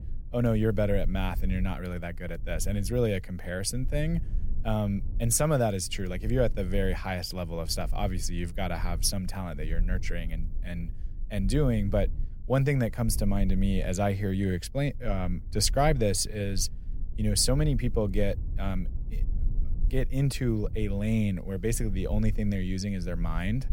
oh no, you're better at math, and you're not really that good at this. And it's really a comparison thing. Um, and some of that is true. Like if you're at the very highest level of stuff, obviously you've got to have some talent that you're nurturing and and and doing. But one thing that comes to mind to me as I hear you explain um, describe this is, you know, so many people get um, get into a lane where basically the only thing they're using is their mind.